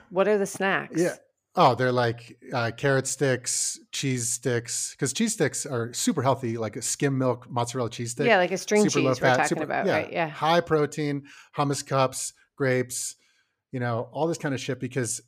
what are the snacks yeah. Oh, they're like uh, carrot sticks, cheese sticks, because cheese sticks are super healthy, like a skim milk mozzarella cheese stick. Yeah, like a string super cheese low we're fat, talking super, about, yeah, right? yeah. High protein, hummus cups, grapes, you know, all this kind of shit, because